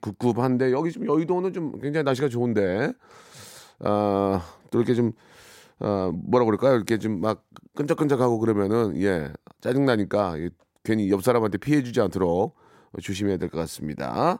굽굽한데 여기 지금 여의도는 좀 굉장히 날씨가 좋은데 아또 어, 이렇게 좀아 어, 뭐라 고 그럴까요 이렇게 좀막 끈적끈적하고 그러면은 예 짜증나니까 예, 괜히 옆 사람한테 피해 주지 않도록 조심해야 될것 같습니다